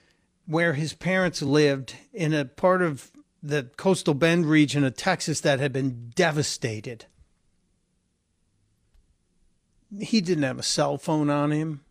where his parents lived in a part of the Coastal Bend region of Texas that had been devastated. He didn't have a cell phone on him.